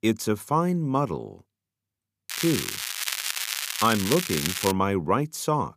It's a fine muddle. 2. I'm looking for my right